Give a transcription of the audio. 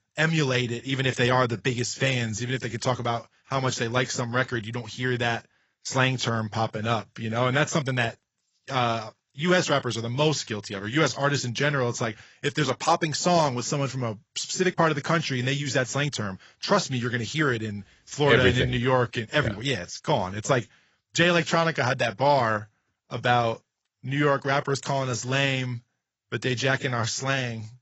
Emulate it, even if they are the biggest fans, even if they can talk about how much they like some record, you don't hear that slang term popping up, you know? And that's something that uh, US rappers are the most guilty of, or US artists in general. It's like if there's a popping song with someone from a specific part of the country and they use that slang term, trust me, you're going to hear it in Florida Everything. and in New York and everywhere. Yeah. yeah, it's gone. It's like jay Electronica had that bar about New York rappers calling us lame, but they jacking our slang.